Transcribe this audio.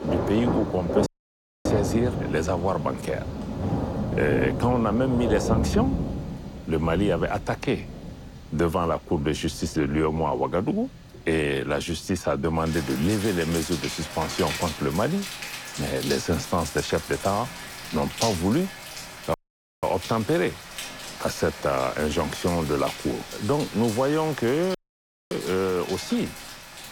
du pays ou qu'on peut saisir les avoirs bancaires. Et quand on a même mis les sanctions, le Mali avait attaqué devant la Cour de justice de Lyomou à Ouagadougou et la justice a demandé de lever les mesures de suspension contre le Mali, mais les instances des chefs d'État n'ont pas voulu obtempérer à cette injonction de la Cour. Donc nous voyons que euh, aussi...